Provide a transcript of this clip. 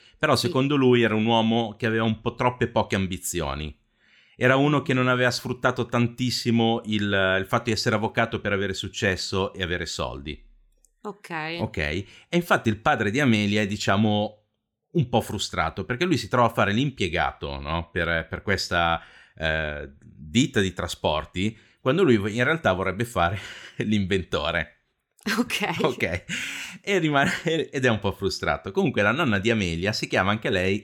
però secondo lui era un uomo che aveva un po' troppe poche ambizioni. Era uno che non aveva sfruttato tantissimo il, il fatto di essere avvocato per avere successo e avere soldi. Okay. ok. E infatti il padre di Amelia è diciamo un po' frustrato perché lui si trova a fare l'impiegato no? per, per questa eh, ditta di trasporti quando lui in realtà vorrebbe fare l'inventore. Ok. Ok. E rimane, ed è un po' frustrato. Comunque la nonna di Amelia si chiama anche lei